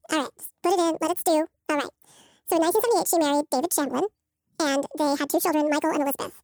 All right. Just put it in, let it stew. All right. So in 1978, she married David Chamblin, and they had two children, Michael and Elizabeth.